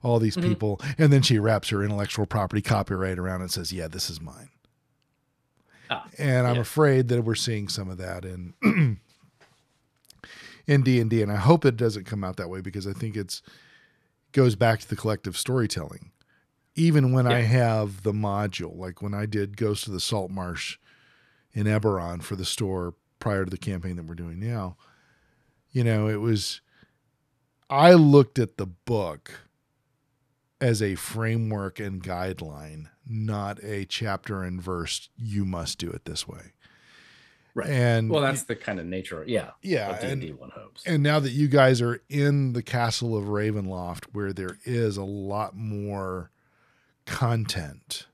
all these mm-hmm. people and then she wraps her intellectual property copyright around and says yeah this is mine ah, and yeah. i'm afraid that we're seeing some of that in in d&d and i hope it doesn't come out that way because i think it's goes back to the collective storytelling even when yeah. I have the module, like when I did Ghost of the Salt Marsh in Eberron for the store prior to the campaign that we're doing now, you know, it was. I looked at the book as a framework and guideline, not a chapter and verse, you must do it this way. Right. And well, that's the kind of nature. Yeah. Yeah. And, one hopes. and now that you guys are in the castle of Ravenloft, where there is a lot more content